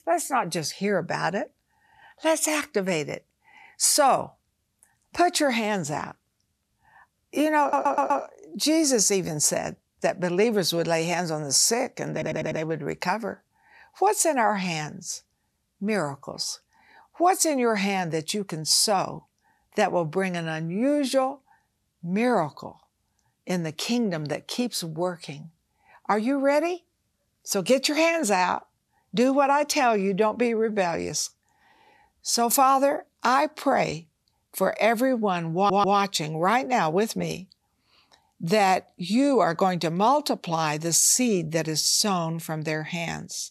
Let's not just hear about it. Let's activate it. So, put your hands out. You know, Jesus even said that believers would lay hands on the sick and they would recover. What's in our hands? Miracles. What's in your hand that you can sow that will bring an unusual miracle in the kingdom that keeps working? Are you ready? So get your hands out. Do what I tell you. Don't be rebellious. So, Father, I pray for everyone watching right now with me that you are going to multiply the seed that is sown from their hands